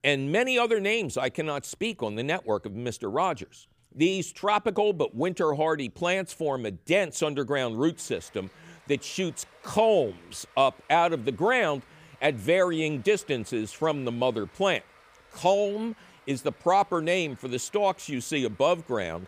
And many other names I cannot speak on the network of Mr. Rogers. These tropical but winter hardy plants form a dense underground root system that shoots culms up out of the ground at varying distances from the mother plant. Culm is the proper name for the stalks you see above ground,